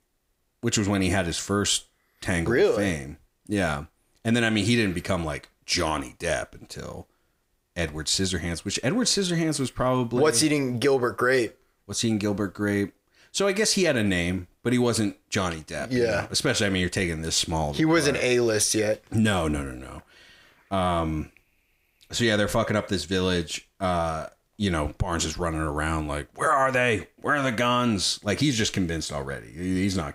which was when he had his first tangle really? of fame. Yeah, and then I mean he didn't become like. Johnny Depp until Edward Scissorhands, which Edward Scissorhands was probably What's eating Gilbert Grape? What's eating Gilbert Grape? So I guess he had a name, but he wasn't Johnny Depp. Yeah. Yet. Especially I mean you're taking this small. He wasn't A list yet. No, no, no, no. Um so yeah, they're fucking up this village. Uh, you know, Barnes is running around like, where are they? Where are the guns? Like he's just convinced already. He's not